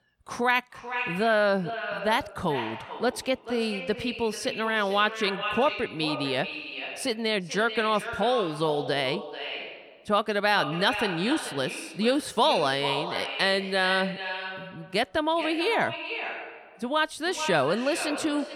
crack the, that code. Let's get the, the people sitting around watching corporate media, sitting there jerking off polls all day, talking about nothing useless, useful. I ain't. And, uh, get them over here to watch this show and listen to